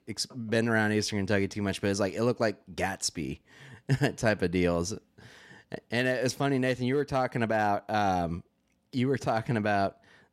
been around Eastern Kentucky too much, but it's like it looked like Gatsby type of deals. And it was funny, Nathan. You were talking about um, you were talking about